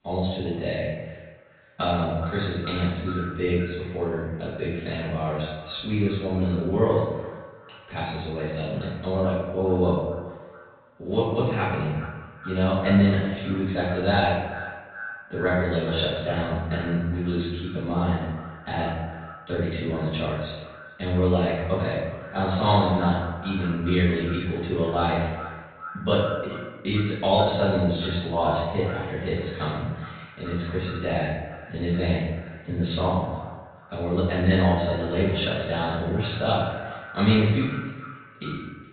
almost to the day, uh, Chris's aunt, who's a big supporter, a big fan of ours, the sweetest woman in the world, passes away suddenly, and we're like, whoa, whoa, whoa. What's happening, you know, and then a few weeks after that, the record label shuts down and we lose keep in mind at 32 on the charts. And we're like, okay, a song is not even nearly equal to a life, but it, it all of a sudden it's just lost hit after hit is coming. And it's Chris's dad, then his aunt, then the song, and we're and then all of a sudden the label shuts down and we're stuck. I mean, if you